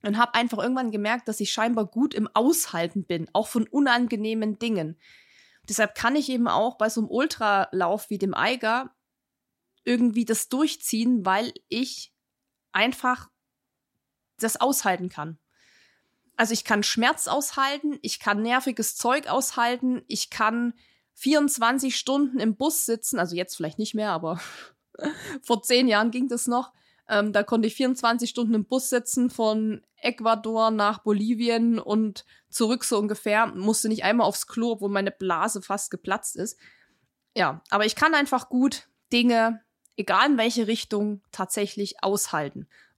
Und habe einfach irgendwann gemerkt, dass ich scheinbar gut im Aushalten bin, auch von unangenehmen Dingen. Deshalb kann ich eben auch bei so einem Ultralauf wie dem Eiger irgendwie das durchziehen, weil ich einfach das aushalten kann. Also ich kann Schmerz aushalten, ich kann nerviges Zeug aushalten, ich kann 24 Stunden im Bus sitzen, also jetzt vielleicht nicht mehr, aber vor zehn Jahren ging das noch. Ähm, da konnte ich 24 Stunden im Bus sitzen von Ecuador nach Bolivien und zurück so ungefähr musste nicht einmal aufs Klo, wo meine Blase fast geplatzt ist. Ja, aber ich kann einfach gut Dinge, egal in welche Richtung, tatsächlich aushalten.